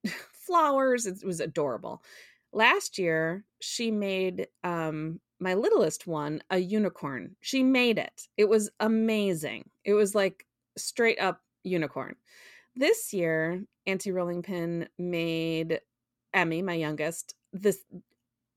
flowers. It, it was adorable. Last year, she made um my littlest one a unicorn. She made it. It was amazing. It was like straight up unicorn. This year, Auntie Rolling Pin made Emmy, my youngest, this,